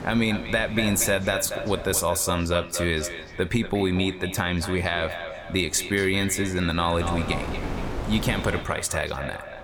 I mean, that being said, that's what this all sums up to is the people we meet, the times we have, the experiences and the knowledge we gain. You can't put a price tag on that.